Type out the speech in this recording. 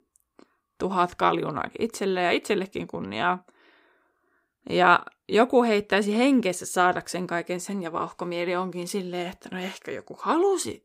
tuhat kaljunaa itselle ja itsellekin kunniaa. Ja joku heittäisi henkeensä saadakseen kaiken sen ja vauhkomieli onkin silleen, että no ehkä joku halusi,